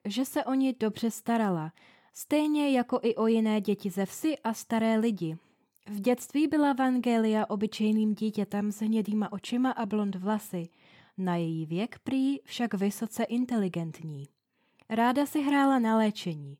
že se o ní dobře starala, stejně jako i o jiné děti ze vsi a staré lidi. V dětství byla Vangelia obyčejným dítětem s hnědýma očima a blond vlasy, na její věk prý však vysoce inteligentní. Ráda si hrála na léčení.